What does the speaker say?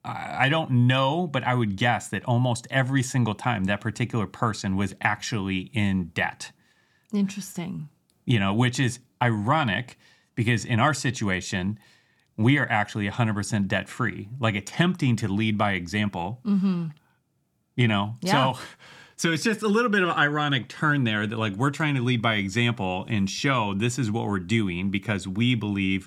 I-, I don't know, but I would guess that almost every single time that particular person was actually in debt. Interesting. You know, which is ironic because in our situation we are actually 100% debt free like attempting to lead by example mm-hmm. you know yeah. so, so it's just a little bit of an ironic turn there that like we're trying to lead by example and show this is what we're doing because we believe